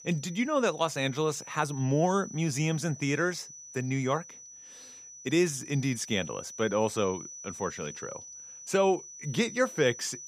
And did you know that Los Angeles has more museums and theaters than New York? It is indeed scandalous, but also unfortunately true. So, get your fix